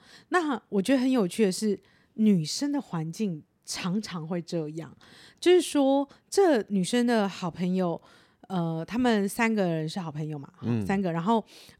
，那我觉得很有趣的是，女生的环境常常会这样，就是说，这女生的好朋友。呃，他们三个人是好朋友嘛、嗯，三个。然后